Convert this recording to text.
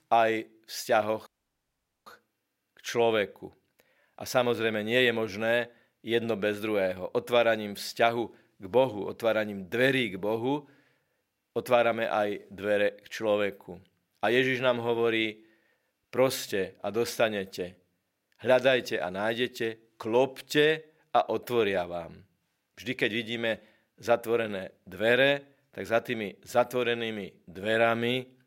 aj vzťahoch Človeku. A samozrejme nie je možné jedno bez druhého. Otváraním vzťahu k Bohu, otváraním dverí k Bohu, otvárame aj dvere k človeku. A Ježiš nám hovorí, proste a dostanete, hľadajte a nájdete, klopte a otvoria vám. Vždy keď vidíme zatvorené dvere, tak za tými zatvorenými dverami